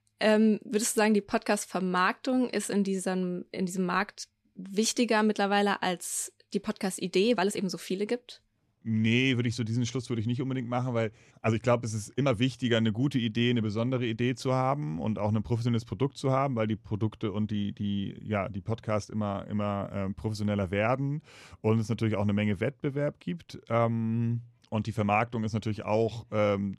Würdest du sagen, die Podcast-Vermarktung ist in diesem, in diesem Markt wichtiger mittlerweile als die Podcast-Idee, weil es eben so viele gibt? Nee, würde ich so diesen Schluss würde ich nicht unbedingt machen, weil, also ich glaube, es ist immer wichtiger, eine gute Idee, eine besondere Idee zu haben und auch ein professionelles Produkt zu haben, weil die Produkte und die, die, ja, die Podcast immer, immer äh, professioneller werden und es natürlich auch eine Menge Wettbewerb gibt. und die Vermarktung ist natürlich auch ähm,